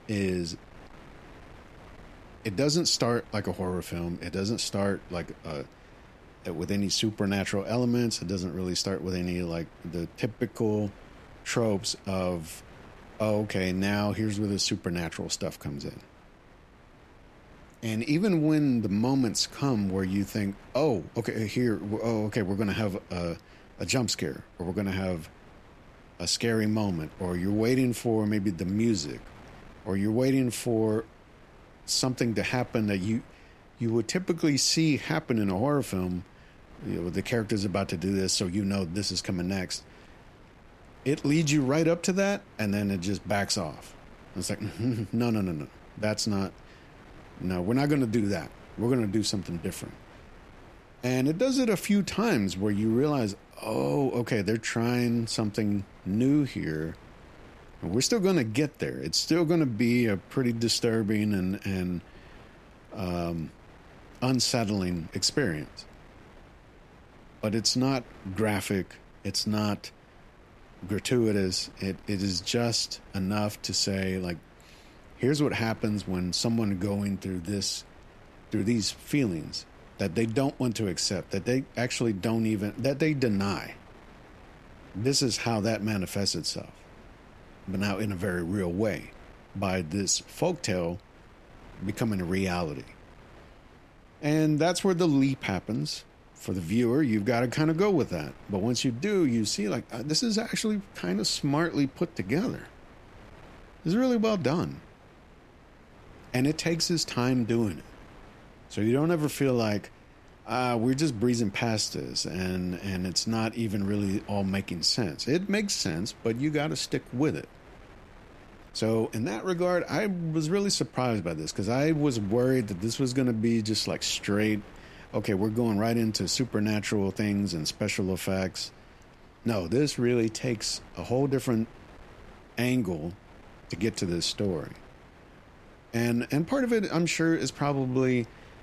is it doesn't start like a horror film. It doesn't start like uh, with any supernatural elements. It doesn't really start with any like the typical tropes of oh, okay. Now here's where the supernatural stuff comes in. And even when the moments come where you think, oh okay, here oh okay, we're going to have a, a jump scare or we're going to have a scary moment, or you're waiting for maybe the music, or you're waiting for something to happen that you you would typically see happen in a horror film you know the character's about to do this so you know this is coming next it leads you right up to that and then it just backs off it's like no no no no that's not no we're not going to do that we're going to do something different and it does it a few times where you realize oh okay they're trying something new here we're still going to get there. it's still going to be a pretty disturbing and, and um, unsettling experience. but it's not graphic. it's not gratuitous. It, it is just enough to say, like, here's what happens when someone going through this, through these feelings that they don't want to accept, that they actually don't even, that they deny. this is how that manifests itself but now in a very real way by this folktale becoming a reality. And that's where the leap happens. For the viewer, you've got to kind of go with that. But once you do, you see like uh, this is actually kind of smartly put together. It's really well done. And it takes its time doing it. So you don't ever feel like uh we're just breezing past this and and it's not even really all making sense. It makes sense, but you got to stick with it. So, in that regard, I was really surprised by this because I was worried that this was going to be just like straight okay, we're going right into supernatural things and special effects. No, this really takes a whole different angle to get to this story and and part of it I'm sure is probably